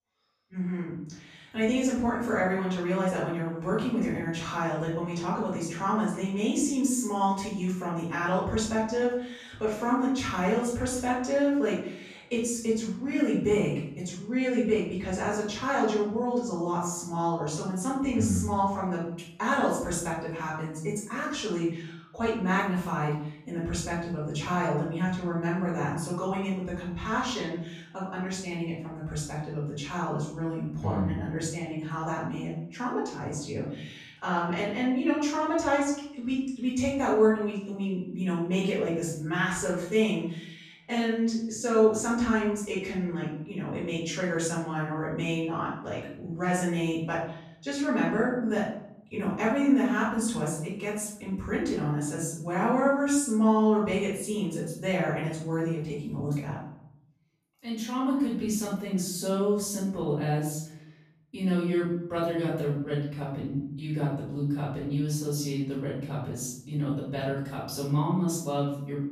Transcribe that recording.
Mhm. And I think it's important for everyone to realize that when you're working with your inner child, like when we talk about these traumas, they may seem small to you from the adult perspective, but from the child's perspective, like it's it's really big. It's really big because as a child, your world is a lot smaller. So when something mm-hmm. small from the adult's perspective happens, it's actually quite magnified in the perspective of the child. And we have to remember that. And so going in with the compassion of understanding it from the perspective of the child is really important and mm. understanding how that may have traumatized you. Um, and and you know, traumatized, we we take that word and we and we, you know, make it like this massive thing. And so sometimes it can like, you know, it may trigger someone or it may not like resonate. But just remember that you know everything that happens to us it gets imprinted on us as wherever small or big it seems it's there and it's worthy of taking a look at. and trauma could be something so simple as you know your brother got the red cup and you got the blue cup and you associate the red cup as you know the better cup so mom must love your